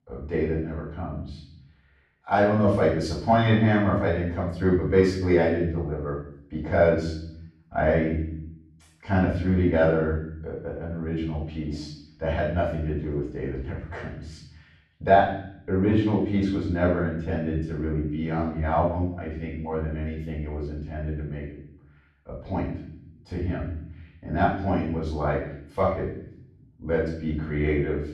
of Day That Never Comes. I don't know if I disappointed him or if I didn't come through, but basically I didn't deliver because I kind of threw together a, a, an original piece that had nothing to do with Day That Never Comes. That original piece was never intended to really be on the album. I think more than anything, it was intended to make a a point to him. And that point was like, fuck it, let's be creative.